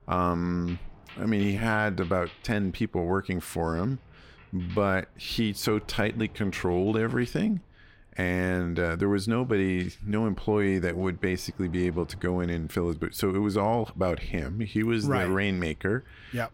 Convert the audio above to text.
Um, I mean, he had about ten people working for him, but he so tightly controlled everything and uh, there was nobody no employee that would basically be able to go in and fill his boot so it was all about him he was right. the rainmaker yeah